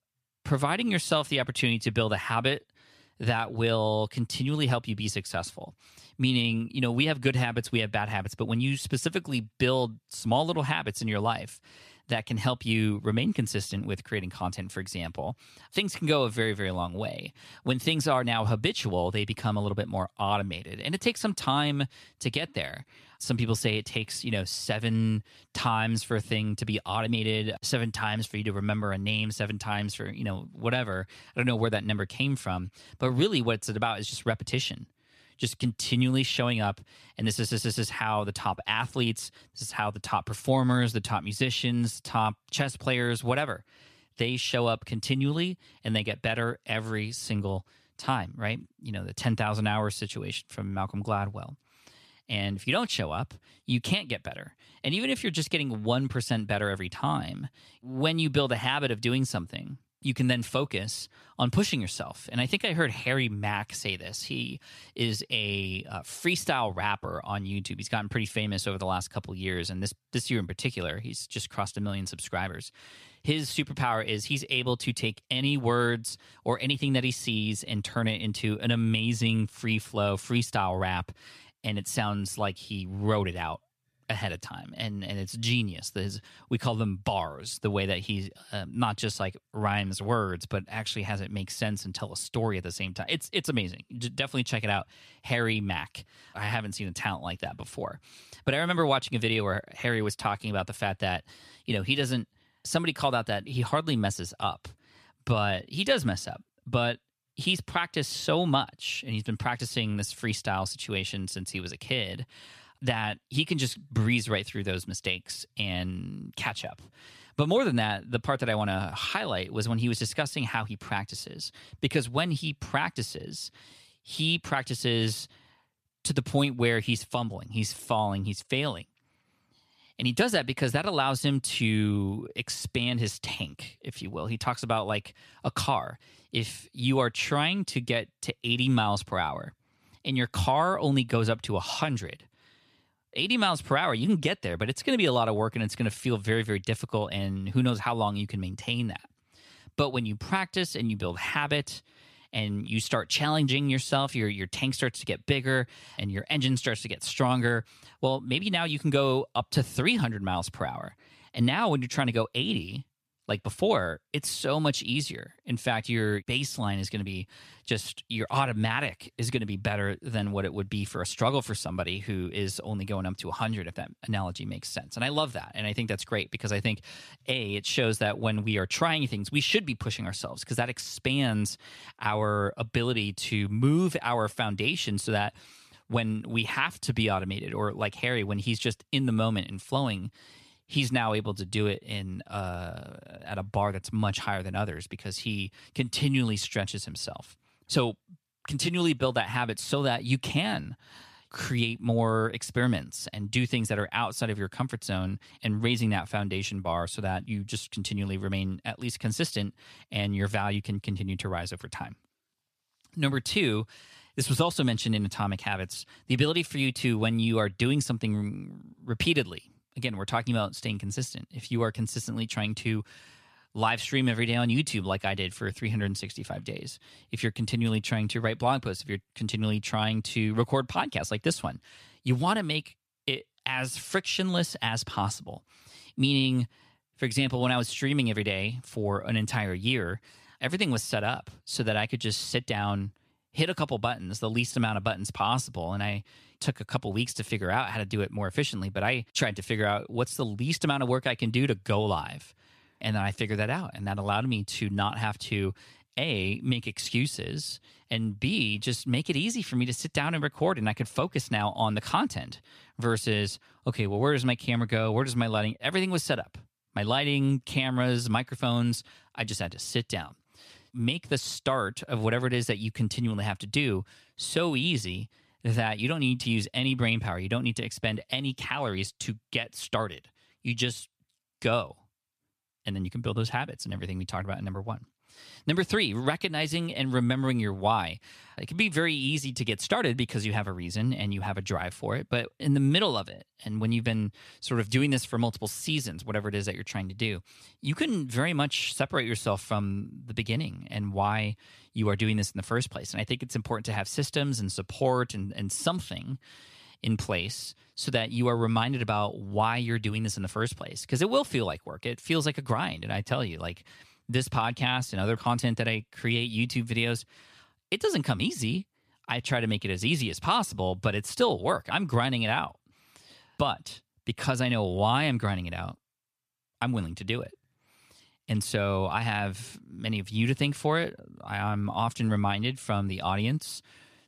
providing yourself the opportunity to build a habit that will continually help you be successful. Meaning, you know, we have good habits, we have bad habits, but when you specifically build small little habits in your life, that can help you remain consistent with creating content for example things can go a very very long way when things are now habitual they become a little bit more automated and it takes some time to get there some people say it takes you know seven times for a thing to be automated seven times for you to remember a name seven times for you know whatever i don't know where that number came from but really what it's about is just repetition just continually showing up. And this is how the top athletes, this is how the top performers, the top musicians, top chess players, whatever, they show up continually and they get better every single time, right? You know, the 10,000 hour situation from Malcolm Gladwell. And if you don't show up, you can't get better. And even if you're just getting 1% better every time, when you build a habit of doing something, you can then focus on pushing yourself and i think i heard harry mack say this he is a uh, freestyle rapper on youtube he's gotten pretty famous over the last couple years and this this year in particular he's just crossed a million subscribers his superpower is he's able to take any words or anything that he sees and turn it into an amazing free flow freestyle rap and it sounds like he wrote it out ahead of time and and it's genius There's, we call them bars the way that he's uh, not just like rhymes words but actually has it make sense and tell a story at the same time it's it's amazing definitely check it out harry mack i haven't seen a talent like that before but i remember watching a video where harry was talking about the fact that you know he doesn't somebody called out that he hardly messes up but he does mess up but he's practiced so much and he's been practicing this freestyle situation since he was a kid that he can just breeze right through those mistakes and catch up. But more than that, the part that I wanna highlight was when he was discussing how he practices. Because when he practices, he practices to the point where he's fumbling, he's falling, he's failing. And he does that because that allows him to expand his tank, if you will. He talks about like a car. If you are trying to get to 80 miles per hour and your car only goes up to 100, 80 miles per hour you can get there but it's going to be a lot of work and it's going to feel very very difficult and who knows how long you can maintain that but when you practice and you build habit and you start challenging yourself your your tank starts to get bigger and your engine starts to get stronger well maybe now you can go up to 300 miles per hour and now when you're trying to go 80 like before, it's so much easier. In fact, your baseline is gonna be just your automatic is gonna be better than what it would be for a struggle for somebody who is only going up to 100, if that analogy makes sense. And I love that. And I think that's great because I think, A, it shows that when we are trying things, we should be pushing ourselves because that expands our ability to move our foundation so that when we have to be automated, or like Harry, when he's just in the moment and flowing. He's now able to do it in, uh, at a bar that's much higher than others because he continually stretches himself. So, continually build that habit so that you can create more experiments and do things that are outside of your comfort zone and raising that foundation bar so that you just continually remain at least consistent and your value can continue to rise over time. Number two, this was also mentioned in Atomic Habits the ability for you to, when you are doing something repeatedly, Again, we're talking about staying consistent. If you are consistently trying to live stream every day on YouTube, like I did for 365 days, if you're continually trying to write blog posts, if you're continually trying to record podcasts like this one, you want to make it as frictionless as possible. Meaning, for example, when I was streaming every day for an entire year, everything was set up so that I could just sit down hit a couple buttons the least amount of buttons possible and i took a couple weeks to figure out how to do it more efficiently but i tried to figure out what's the least amount of work i can do to go live and then i figured that out and that allowed me to not have to a make excuses and b just make it easy for me to sit down and record and i could focus now on the content versus okay well where does my camera go where does my lighting everything was set up my lighting cameras microphones i just had to sit down Make the start of whatever it is that you continually have to do so easy that you don't need to use any brain power. You don't need to expend any calories to get started. You just go. And then you can build those habits and everything we talked about in number one. Number three, recognizing and remembering your why. It can be very easy to get started because you have a reason and you have a drive for it. But in the middle of it, and when you've been sort of doing this for multiple seasons, whatever it is that you're trying to do, you can very much separate yourself from the beginning and why you are doing this in the first place. And I think it's important to have systems and support and, and something in place so that you are reminded about why you're doing this in the first place. Because it will feel like work, it feels like a grind. And I tell you, like, this podcast and other content that I create YouTube videos it doesn't come easy i try to make it as easy as possible but it's still work i'm grinding it out but because i know why i'm grinding it out i'm willing to do it and so i have many of you to think for it i'm often reminded from the audience